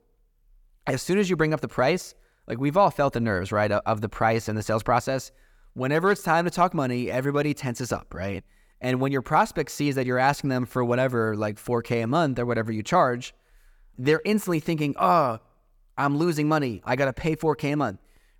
as soon as you bring up the price, like we've all felt the nerves, right? Of the price and the sales process. Whenever it's time to talk money, everybody tenses up, right? And when your prospect sees that you're asking them for whatever, like 4K a month or whatever you charge, they're instantly thinking, oh, I'm losing money. I gotta pay 4K a month,